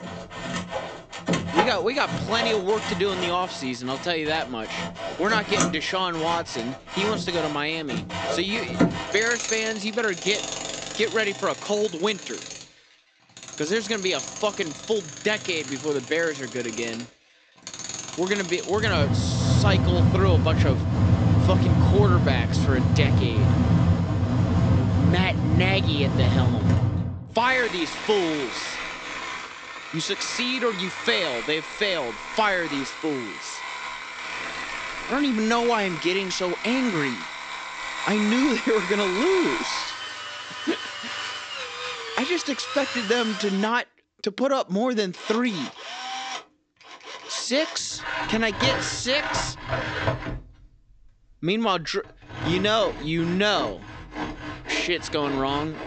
We got we got plenty of work to do in the offseason, I'll tell you that much. We're not getting Deshaun Watson. He wants to go to Miami. So you Bears fans, you better get get ready for a cold winter. Cause there's gonna be a fucking full decade before the Bears are good again. We're gonna be we're gonna cycle through a bunch of fucking quarterbacks for a decade with Matt Nagy at the helm. Fire these fools. You succeed or you fail. They've failed. Fire these fools. I don't even know why I'm getting so angry. I knew they were going to lose. I just expected them to not to put up more than 3. 6? Can I get 6? Meanwhile, you know, you know, shit's going wrong.